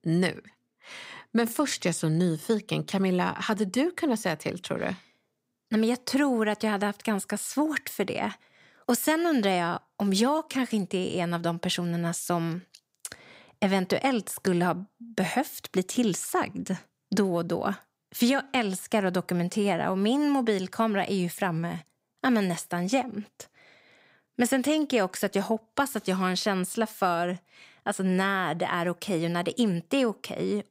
nu. Men först är jag så nyfiken. Camilla, hade du kunnat säga till? tror du? Jag tror att jag hade haft ganska svårt för det. Och Sen undrar jag om jag kanske inte är en av de personerna som eventuellt skulle ha behövt bli tillsagd då och då. För jag älskar att dokumentera och min mobilkamera är ju framme ja, men nästan jämt. Men sen tänker jag också att jag hoppas att jag har en känsla för alltså, när det är okej okay och när det inte är okej.